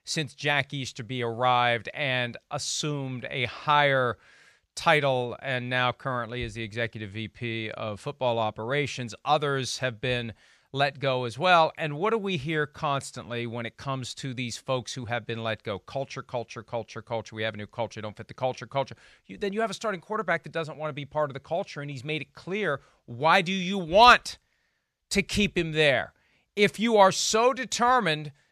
since Jack Easterby arrived and assumed a higher. Title and now currently is the executive VP of football operations. Others have been let go as well. And what do we hear constantly when it comes to these folks who have been let go? Culture, culture, culture, culture. We have a new culture, we don't fit the culture, culture. You, then you have a starting quarterback that doesn't want to be part of the culture, and he's made it clear why do you want to keep him there? If you are so determined